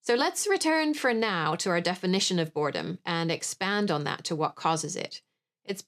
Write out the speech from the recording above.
So let's return for now to our definition of boredom and expand on that to what causes it. It's